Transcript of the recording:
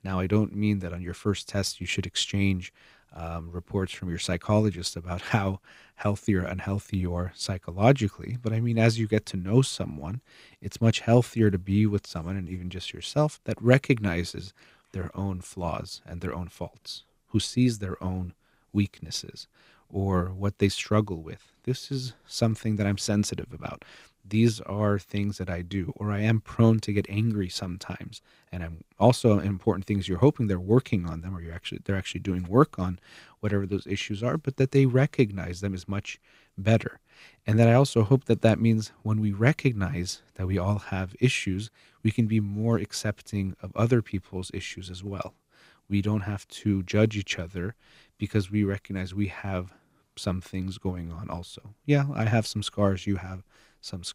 now i don't mean that on your first test you should exchange um, reports from your psychologist about how healthy or unhealthy you are psychologically but i mean as you get to know someone it's much healthier to be with someone and even just yourself that recognizes their own flaws and their own faults who sees their own Weaknesses, or what they struggle with. This is something that I'm sensitive about. These are things that I do, or I am prone to get angry sometimes. And I'm also important things. You're hoping they're working on them, or you're actually they're actually doing work on whatever those issues are. But that they recognize them as much better. And that I also hope that that means when we recognize that we all have issues, we can be more accepting of other people's issues as well. We don't have to judge each other. Because we recognize we have some things going on also. Yeah, I have some scars. You have some